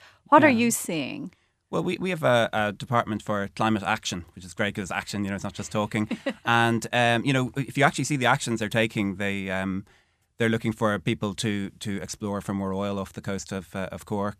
What yeah. are you seeing? Well, we, we have a, a department for climate action, which is great because action, you know, it's not just talking. and, um, you know, if you actually see the actions they're taking, they, um, they're looking for people to, to explore for more oil off the coast of, uh, of Cork